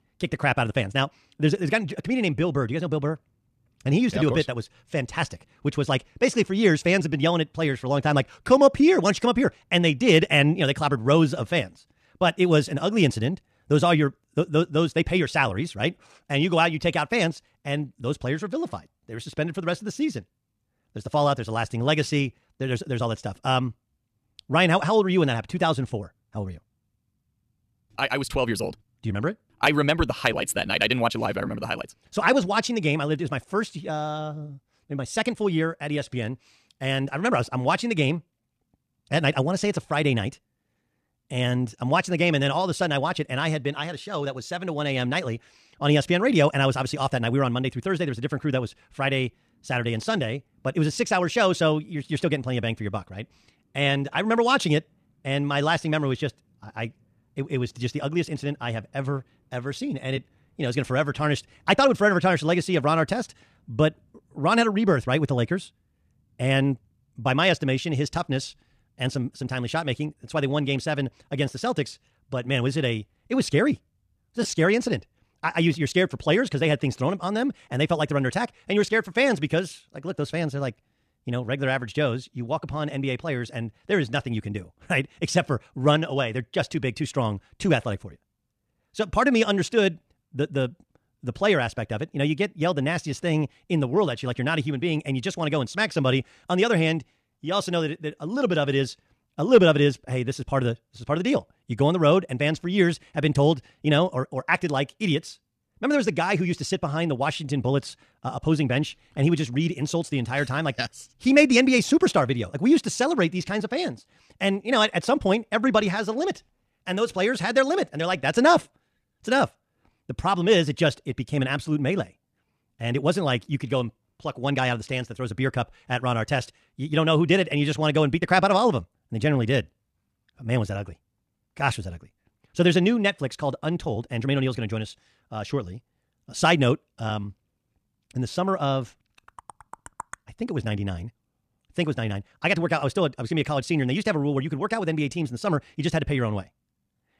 kicked the crap out of the fans. Now, there's a, there's a, guy, a comedian named Bill Burr. Do you guys know Bill Burr? And he used to yeah, do course. a bit that was fantastic, which was like basically for years, fans have been yelling at players for a long time, like, come up here. Why don't you come up here? And they did. And, you know, they clobbered rows of fans. But it was an ugly incident. Those are your, the, the, those, they pay your salaries, right? And you go out, you take out fans, and those players were vilified. They were suspended for the rest of the season. There's the fallout, there's a lasting legacy, there, there's there's all that stuff. Um, Ryan, how, how old were you when that happened, 2004? How old were you? I, I was 12 years old. Do you remember it? I remember the highlights that night. I didn't watch it live but I remember the highlights. So I was watching the game I lived it was my first maybe uh, my second full year at ESPN and I remember I was I'm watching the game at night I want to say it's a Friday night and I'm watching the game and then all of a sudden I watch it and I had been I had a show that was 7 to 1 a.m nightly. On ESPN radio, and I was obviously off that night. We were on Monday through Thursday. There was a different crew that was Friday, Saturday, and Sunday. But it was a six hour show, so you're you're still getting plenty of bang for your buck, right? And I remember watching it, and my lasting memory was just I, I it it was just the ugliest incident I have ever, ever seen. And it, you know, is gonna forever tarnish. I thought it would forever tarnish the legacy of Ron Artest, but ron had a rebirth right with the lakers and by my estimation his toughness and some some timely shot making that's why they won game seven against the celtics but man was it a it was scary it was a scary incident i, I use you're scared for players because they had things thrown on them and they felt like they're under attack and you were scared for fans because like look those fans they're like you know, regular average joe's, you walk upon NBA players and there is nothing you can do, right? Except for run away. They're just too big, too strong, too athletic for you. So part of me understood the the the player aspect of it. You know, you get yelled the nastiest thing in the world at you like you're not a human being and you just want to go and smack somebody. On the other hand, you also know that it, that a little bit of it is a little bit of it is, hey, this is part of the this is part of the deal. You go on the road, and fans for years have been told, you know, or, or acted like idiots. Remember, there was the guy who used to sit behind the Washington Bullets uh, opposing bench, and he would just read insults the entire time. Like yes. he made the NBA superstar video. Like we used to celebrate these kinds of fans, and you know, at, at some point, everybody has a limit, and those players had their limit, and they're like, that's enough. It's enough. The problem is it just it became an absolute melee. And it wasn't like you could go and pluck one guy out of the stands that throws a beer cup at Ron Artest. You, you don't know who did it, and you just want to go and beat the crap out of all of them. And they generally did. But man, was that ugly. Gosh, was that ugly. So there's a new Netflix called Untold, and Jermaine O'Neill's gonna join us uh shortly. A side note, um, in the summer of i think it was 99 i think it was 99 i got to work out i was still a, i was going to be a college senior and they used to have a rule where you could work out with nba teams in the summer you just had to pay your own way